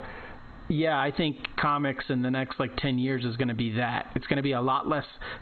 yeah, I think comics in the next like 10 years is going to be that. It's going to be a lot less